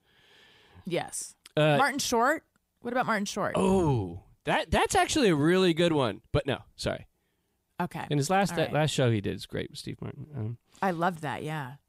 Yes. Uh, Martin Short? What about Martin Short? Oh. That That's actually a really good one. But no, sorry. Okay. And his last, that right. last show he did is great with Steve Martin. Um, I love that, yeah.